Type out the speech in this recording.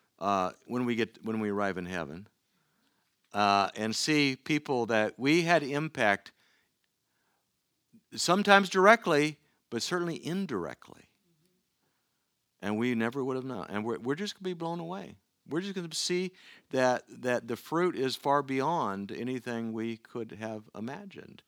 when we get when we arrive in heaven uh, and see people that we had impact sometimes directly, but certainly indirectly, mm-hmm. and we never would have known. And we're, we're just going to be blown away. We're just going to see that that the fruit is far beyond anything we could have imagined.